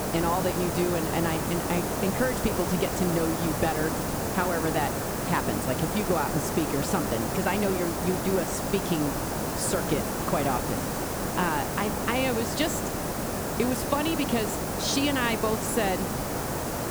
and all that you do. And, and, I, and I encourage people to get to know you better, however that happens. Like, if you go out and speak or something, because I know you're, you do a speaking circuit. Quite often, uh, I I was just it was funny because she and I both said